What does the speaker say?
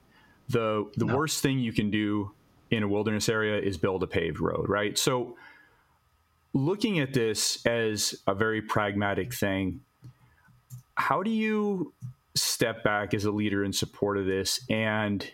The the no. worst thing you can do in a wilderness area is build a paved road, right? So, looking at this as a very pragmatic thing, how do you step back as a leader in support of this and